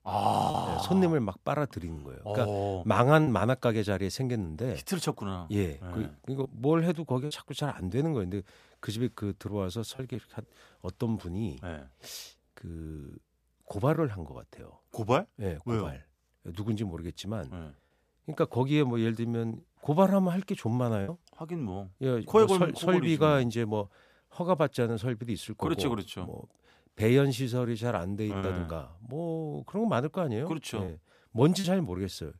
아, 네, 손님을 막 빨아들이는 거예요. 그러니까 망한 만화가게 자리에 생겼는데 히트를 쳤구나. 예, 네. 그뭘 해도 거기가 자꾸 잘안 되는 거인데 그 집에 그 들어와서 설계 어떤 분이 네. 그 고발을 한것 같아요. 고발? 예, 네, 고발. 왜요? 누군지 모르겠지만, 네. 그러니까 거기에 뭐 예를 들면 고발하면 할게좀 많아요. 확인 뭐? 예, 코에 뭐 골목, 설, 골목, 설비가 이제 뭐 허가받지 않은 설비도 있을 거고, 그렇죠, 그렇죠. 뭐 배연 시설이 잘안돼 있다든가 네. 뭐 그런 거 많을 거 아니에요. 그렇죠. 네. 뭔지 잘 모르겠어요.